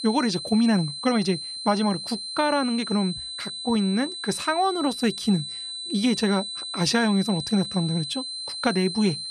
요거를 음. 이제 고민하는 거니다 그러면 이제 마지막으로 국가라는 게 그럼 갖고 있는 그 상원으로서의 기능 이게 제가 아시아형에서는 어떻게 나타난다고 그랬죠 국가 내부의